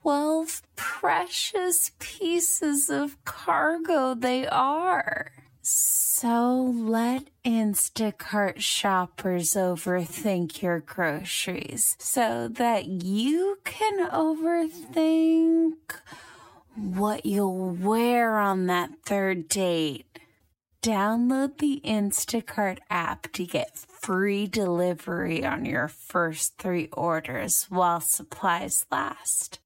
precious pieces of cargo they are. So let Instacart shoppers overthink your groceries so that you can overthink what you'll wear on that third date. Download the Instacart app to get free delivery on your first three orders while supplies last.